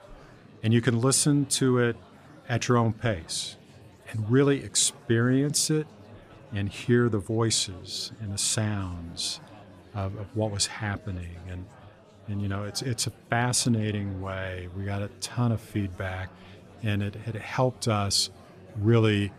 and you can listen to it at your own pace and really experience it and hear the voices and the sounds of, of what was happening. And, and you know, it's, it's a fascinating way. We got a ton of feedback and it, it helped us. Really